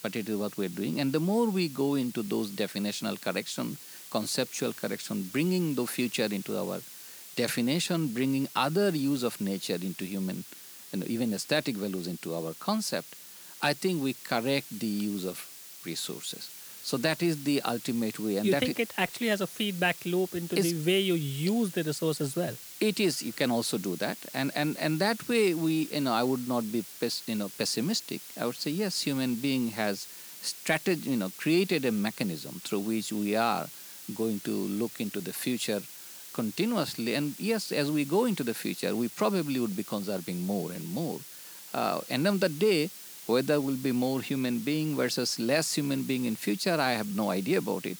but it is what we are doing. And the more we go into those definitional correction, conceptual correction, bringing the future into our Definition bringing other use of nature into human, and you know, even aesthetic values into our concept. I think we correct the use of resources. So that is the ultimate way. And you that think I- it actually has a feedback loop into is, the way you use the resource as well. It is. You can also do that. And and and that way, we. You know, I would not be pes- you know pessimistic. I would say yes. Human being has strategy. You know, created a mechanism through which we are going to look into the future continuously, and yes, as we go into the future, we probably would be conserving more and more. and uh, of the day, whether will be more human being versus less human being in future, i have no idea about it.